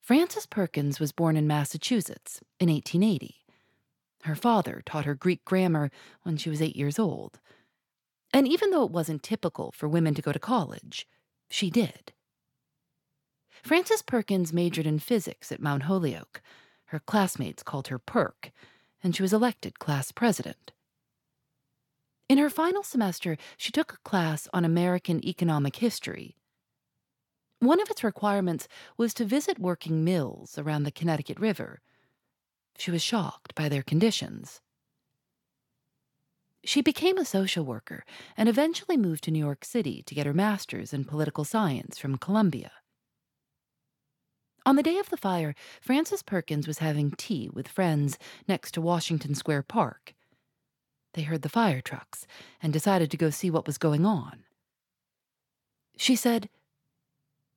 Frances Perkins was born in Massachusetts in 1880. Her father taught her Greek grammar when she was eight years old. And even though it wasn't typical for women to go to college, she did. Frances Perkins majored in physics at Mount Holyoke. Her classmates called her Perk, and she was elected class president. In her final semester, she took a class on American economic history. One of its requirements was to visit working mills around the Connecticut River. She was shocked by their conditions. She became a social worker and eventually moved to New York City to get her master's in political science from Columbia. On the day of the fire, Frances Perkins was having tea with friends next to Washington Square Park they heard the fire trucks and decided to go see what was going on she said